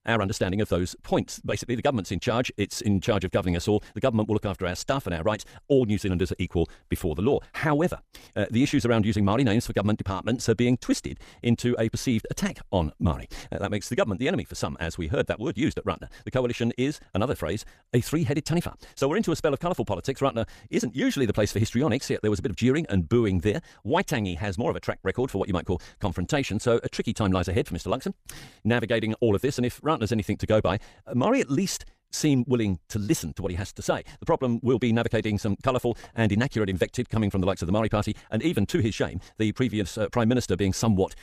our understanding of those points. Basically, the government's in charge. It's in charge of governing us all. The government will look after our stuff and our rights. All New Zealanders are equal before the law. However, uh, the issues around using Maori names for government departments are being twisted into a perceived attack on Maori. Uh, that makes the government the enemy for some, as we heard that word used at Ratna. The coalition is, another phrase, a three headed Tanifa. So we're into a spell of colourful politics. Ratna isn't usually the place for histrionics. Yet there was a bit of jeering and booing there. Waitangi has more of a track record for what you might call confrontation. So a tricky time lies ahead for Mr. Luxon, navigating all of this. And if Ratna's anything to go by, uh, Mari at least seem willing to. To listen to what he has to say. The problem will be navigating some colourful and inaccurate invective coming from the likes of the Mari Party, and even to his shame, the previous uh, Prime Minister being somewhat